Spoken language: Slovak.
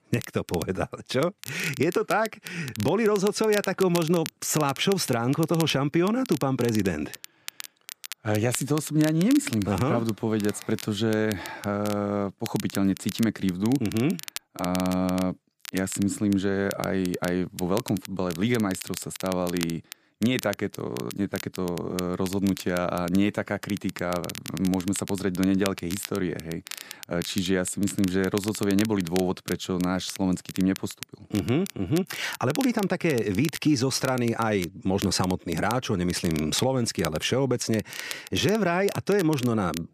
Niekto povedal, čo? Je to tak? Boli rozhodcovia takou možno slabšou stránkou toho Tu pán prezident? Ja si to osobne ani nemyslím, Aha. pravdu povediac, pretože pochopiteľne cítime krivdu. Uh-huh. A ja si myslím, že aj, aj vo veľkom, futbale v Líge majstrov sa stávali nie je takéto také rozhodnutia a nie je taká kritika. Môžeme sa pozrieť do nedelkej histórie. Hej. Čiže ja si myslím, že rozhodcovia neboli dôvod, prečo náš slovenský tým nepostupil. Uh-huh, uh-huh. Ale boli tam také výtky zo strany aj možno samotných hráčov, nemyslím slovenský, ale všeobecne, že vraj, a to je možno na